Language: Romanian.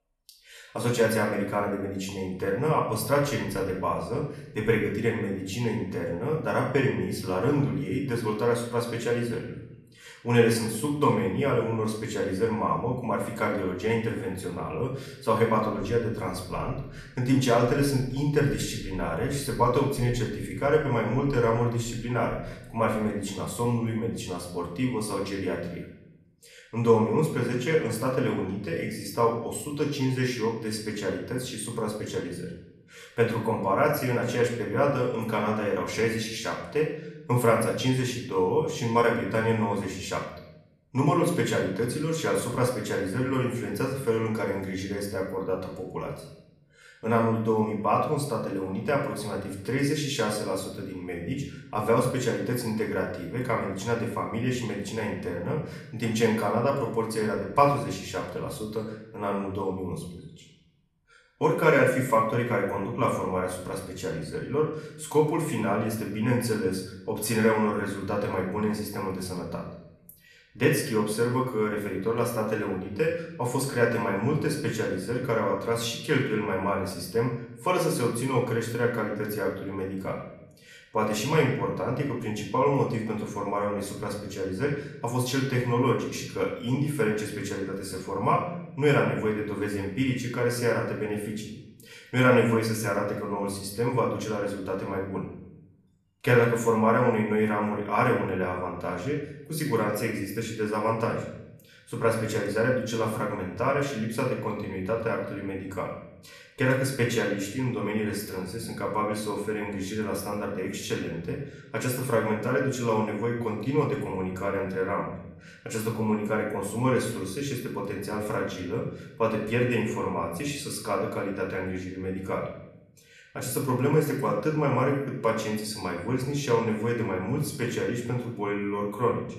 Asociația Americană de Medicină Internă a păstrat cerința de bază de pregătire în medicină internă, dar a permis, la rândul ei, dezvoltarea supra-specializărilor. Unele sunt subdomenii ale unor specializări mamă, cum ar fi cardiologia intervențională sau hepatologia de transplant, în timp ce altele sunt interdisciplinare și se poate obține certificare pe mai multe ramuri disciplinare, cum ar fi medicina somnului, medicina sportivă sau geriatria. În 2011, în Statele Unite, existau 158 de specialități și supra-specializări. Pentru comparație, în aceeași perioadă, în Canada erau 67, în Franța 52 și în Marea Britanie 97. Numărul specialităților și al supra-specializărilor influențează felul în care îngrijirea este acordată populației. În anul 2004, în Statele Unite, aproximativ 36% din medici aveau specialități integrative, ca medicina de familie și medicina internă, în timp ce în Canada proporția era de 47% în anul 2011. Oricare ar fi factorii care conduc la formarea supra-specializărilor, scopul final este, bineînțeles, obținerea unor rezultate mai bune în sistemul de sănătate. Deschi observă că, referitor la Statele Unite, au fost create mai multe specializări care au atras și cheltuieli mai mare în sistem, fără să se obțină o creștere a calității actului medical. Poate și mai important e că principalul motiv pentru formarea unei supra-specializări a fost cel tehnologic și că, indiferent ce specialitate se forma, nu era nevoie de dovezi empirice care să-i arate beneficiile. Nu era nevoie să se arate că noul sistem va duce la rezultate mai bune. Chiar dacă formarea unei noi ramuri are unele avantaje, cu siguranță există și dezavantaje. Supraspecializarea duce la fragmentarea și lipsa de continuitate a actului medical. Chiar dacă specialiștii în domenii restrânse sunt capabili să ofere îngrijire la standarde excelente, această fragmentare duce la o nevoie continuă de comunicare între ramuri. Această comunicare consumă resurse și este potențial fragilă, poate pierde informații și să scadă calitatea îngrijirii medicale. Această problemă este cu atât mai mare cu cât pacienții sunt mai vârstnici și au nevoie de mai mulți specialiști pentru bolile lor cronici.